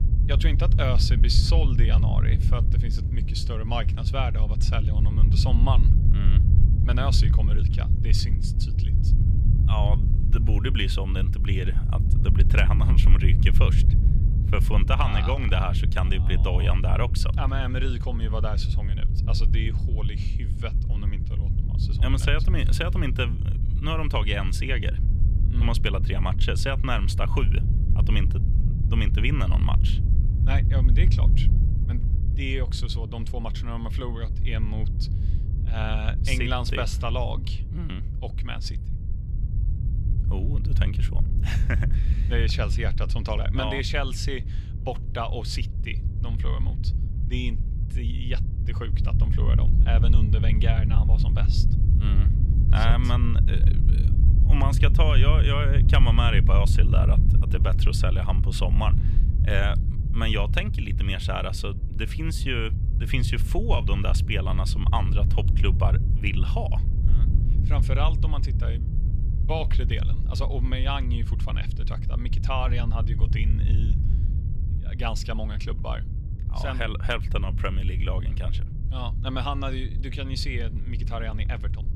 Jag tror inte att Özi blir såld i januari för att det finns ett mycket större marknadsvärde av att sälja honom under sommaren. Mm. Men Özi kommer rycka. Det syns tydligt. Ja, det borde bli så om det inte blir att det blir tränaren som ryker först. För får inte han igång det här så kan det ju bli ja. dojan där också. Ja men MRI kommer ju vara där säsongen ut. Alltså det är ju hål i huvudet om de inte har låtit dem ha säsongen ja, men ut. Säg att, de, säg att de inte, nu har de tagit en seger. om har mm. spelat tre matcher, säg att närmsta sju, att de inte, de inte vinner någon match. Nej, ja men det är klart. Men det är också så, de två matcherna de har förlorat är mot eh, Englands city. bästa lag mm. och man city. Och du tänker så. det är Chelsea hjärtat som talar. Men ja. det är Chelsea borta och City de förlorar mot. Det är inte jättesjukt att de förlorar dem. Även under Wenger när han var som bäst. Nej, mm. äh, men eh, om man ska ta, jag, jag kan vara med dig på Asil där, att, att det är bättre att sälja han på sommaren. Mm. Eh, men jag tänker lite mer så här, alltså, det, finns ju, det finns ju få av de där spelarna som andra toppklubbar vill ha. Mm. Framförallt om man tittar i Bakre delen, alltså Omeyang är ju fortfarande eftertakta. Mikitarian hade ju gått in i ganska många klubbar. Hälften ja, Hel- av Premier League-lagen kanske. Ja, nej, men han hade ju... du kan ju se Mikitarian i Everton.